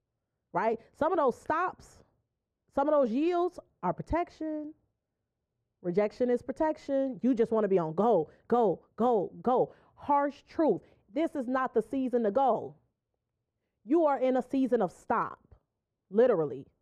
Right? Some of those stops, some of those yields are protection. Rejection is protection. You just want to be on go, go, go, go. Harsh truth. This is not the season to go. You are in a season of stop, literally.